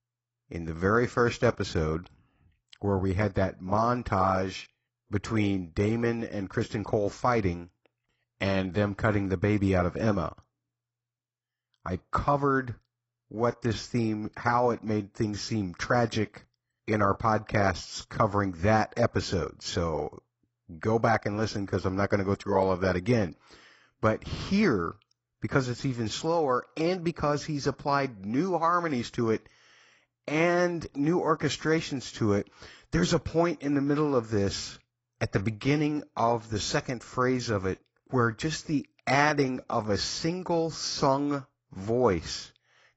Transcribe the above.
in the very first episode where we had that montage between Damon and Kristen Cole fighting and them cutting the baby out of Emma. I covered what this theme, how it made things seem tragic in our podcasts covering that episode. So go back and listen because I'm not going to go through all of that again. But here, because it's even slower, and because he's applied new harmonies to it and new orchestrations to it. There's a point in the middle of this, at the beginning of the second phrase of it, where just the adding of a single sung voice